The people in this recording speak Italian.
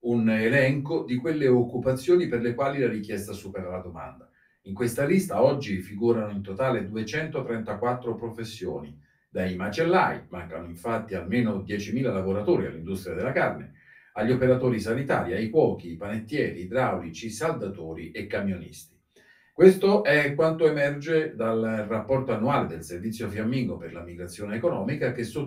un elenco di quelle occupazioni per le quali la richiesta supera la domanda. In questa lista oggi figurano in totale 234 professioni, dai macellai, mancano infatti almeno 10.000 lavoratori all'industria della carne agli operatori sanitari, ai cuochi, panettieri, idraulici, saldatori e camionisti. Questo è quanto emerge dal rapporto annuale del Servizio Fiammingo per la migrazione economica che